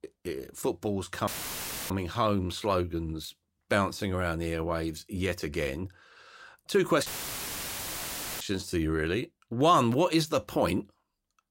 footballs coming home slogans bouncing around the airwaves yet again. Two questions to you, really. One: What is the point